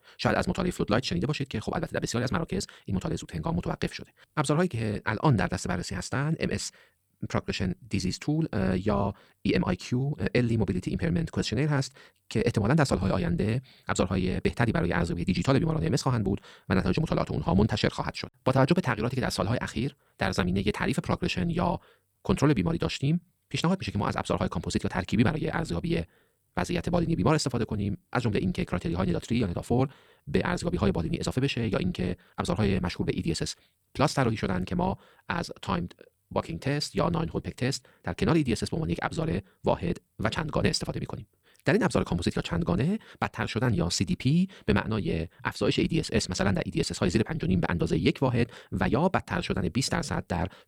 شاید از مطالعه فلوتلایت شنیده باشید که خب البته در بسیاری از مراکز این مطالعه زود هنگام متوقف شده ابزارهایی که الان در دست بررسی هستند MS Progression دیزیز Tool یا EMIQ Early Mobility Impairment Questionnaire هست که احتمالا در سالهای آینده ابزارهای بهتری برای ارزیابی دیجیتال بیماران MS خواهند بود و نتایج مطالعات اونها منتشر خواهد شد با توجه به تغییراتی که در سالهای اخیر در زمینه یه تعریف پراگرشن یا کنترل بیماری داشتیم پیشنهاد میشه که ما از ابزارهای کامپوزیت یا ترکیبی برای ارزیابی وضعیت بالینی بیمار استفاده کنیم از جمله اینکه کراتری های 3 یا ندافور به ارزیابی های بالینی اضافه بشه یا اینکه ابزارهای مشهور به EDSS پلاس طراحی شدن که ما از تایمد واکینگ تست یا ناین هول پک تست در کنار EDSS به عنوان یک ابزار واحد و چندگانه استفاده می کنیم. در این ابزار کامپوزیت یا چندگانه بدتر شدن یا CDP به معنای افزایش EDSS مثلا در EDSS های زیر پنجونیم به اندازه یک واحد و یا بدتر شدن 20 درصد در